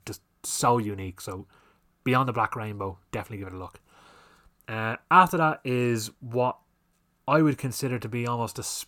just so unique. So,. Beyond the Black Rainbow, definitely give it a look. Uh, after that is what I would consider to be almost a